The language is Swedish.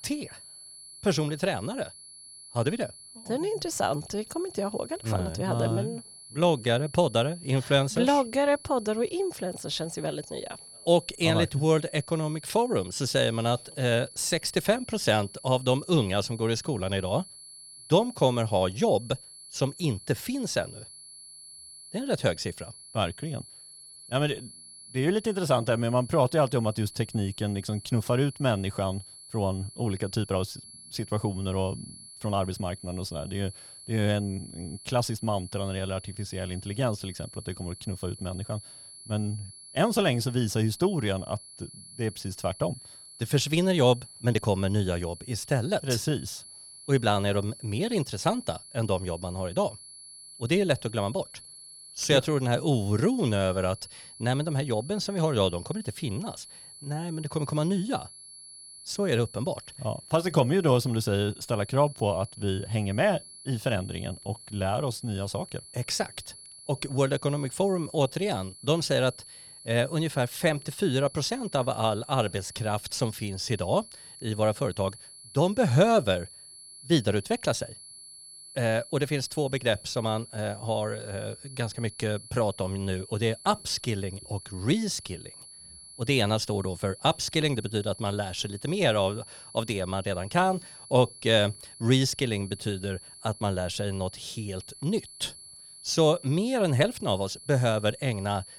personlig tränare. Hade vi det? Den är intressant. Det kommer inte jag ihåg i alla fall Nej, att vi hade. Men... Bloggare, poddare, influencers. Bloggare, poddar och influencers känns ju väldigt nya. Och enligt World Economic Forum så säger man att eh, 65% av de unga som går i skolan idag, de kommer ha jobb som inte finns ännu. Det är en rätt hög siffra. Verkligen. Ja, men det, det är ju lite intressant här, men man pratar ju alltid om att just tekniken liksom knuffar ut människan från olika typer av situationer. Och från arbetsmarknaden och så där. Det är ju en klassisk mantra när det gäller artificiell intelligens till exempel, att det kommer att knuffa ut människan. Men än så länge så visar historien att det är precis tvärtom. Det försvinner jobb, men det kommer nya jobb istället. Precis. Och ibland är de mer intressanta än de jobb man har idag. Och det är lätt att glömma bort. Så, så jag tror den här oron över att Nej, men de här jobben som vi har idag, de kommer inte finnas. Nej, men det kommer komma nya. Så är det uppenbart. Ja, fast det kommer ju då, som du säger, ställa krav på att vi hänger med i förändringen och lär oss nya saker. Exakt. Och World Economic Forum, återigen, de säger att eh, ungefär 54% av all arbetskraft som finns idag i våra företag, de behöver vidareutveckla sig. Eh, och det finns två begrepp som man eh, har eh, ganska mycket prat om nu och det är upskilling och reskilling. Och det ena står då för upskilling, det betyder att man lär sig lite mer av, av det man redan kan. Och eh, reskilling betyder att man lär sig något helt nytt. Så mer än hälften av oss behöver ägna